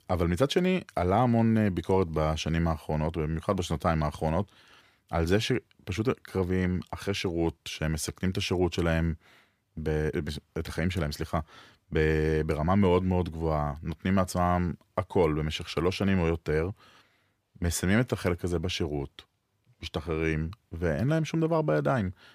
אבל מצד שני, עלה המון ביקורת בשנים האחרונות, במיוחד בשנתיים האחרונות, על זה שפשוט קרבים, אחרי שירות, שהם מסכנים את השירות שלהם, את החיים שלהם, סליחה, ברמה מאוד מאוד גבוהה, נותנים לעצמם הכל במשך שלוש שנים או יותר, מסיימים את החלק הזה בשירות, משתחררים, ואין להם שום דבר בידיים.